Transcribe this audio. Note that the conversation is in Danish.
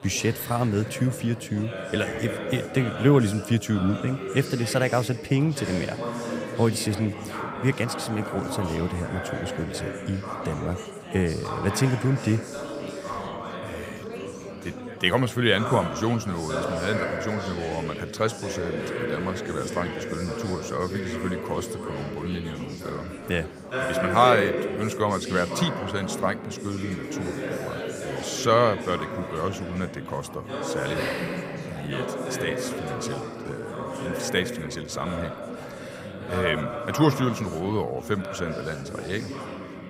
budget fra og med 2024. Eller et, et, det løber ligesom 24 ud, ikke? Efter det, så er der ikke afsat penge til det mere. Hvor de siger sådan, at vi har ganske simpelthen ikke råd til at lave det her naturbeskyttelse i Danmark. Øh, hvad tænker du om det? Øh, det kommer selvfølgelig an på ambitionsniveauet. Hvis man havde et ambitionsniveau om, at 50% af Danmark skal være strengt beskyttet natur, så ville det selvfølgelig koste på nogle bundlinjer nogle steder. Ja. Hvis man har et ønske om, at det skal være 10% strengt beskyttet natur i Danmark, så bør det kunne gøres, uden at det koster særlig meget i et statsfinansielt, øh, i en statsfinansiel sammenhæng. Øh, Naturstyrelsen råder over 5% af landets areal,